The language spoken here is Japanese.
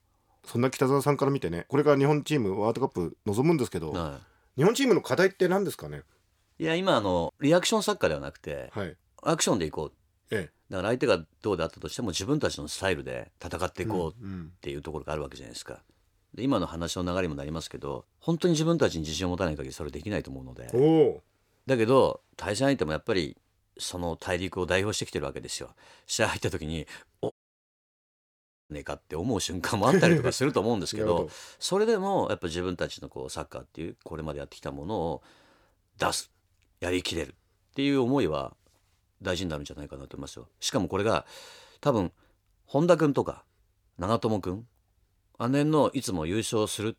そんな北澤さんから見てねこれから日本チームワールドカップ望むんですけど、はい、日本チームの課題って何ですかねいや今あのリアクションサッカーではなくて、はい、アクションでいこう、ええ、だから相手がどうだったとしても自分たちのスタイルで戦っていこう、うん、っていうところがあるわけじゃないですか。で今の話の流れにもなりますけど本当に自分たちに自信を持たない限りそれできないと思うのでだけど対戦相手もやっぱりその大陸を代表してきてるわけですよ試合入った時におねえかって思う瞬間もあったりとかすると思うんですけど, どそれでもやっぱ自分たちのこうサッカーっていうこれまでやってきたものを出すやりきれるっていう思いは大事になるんじゃないかなと思いますよ。しかかもこれが多分本田くんとか長友くんあんんのいつも優勝する